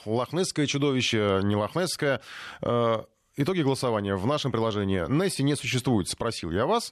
Лохнесское чудовище, не Лохнесское. Э... Итоги голосования в нашем приложении. Несси не существует, спросил я вас.